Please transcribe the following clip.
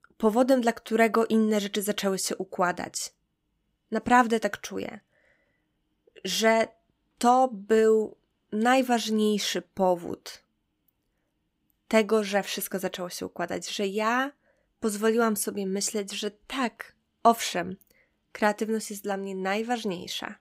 powodem, dla którego inne rzeczy zaczęły się układać. Naprawdę tak czuję, że to był najważniejszy powód tego, że wszystko zaczęło się układać, że ja pozwoliłam sobie myśleć, że tak. Owszem, kreatywność jest dla mnie najważniejsza,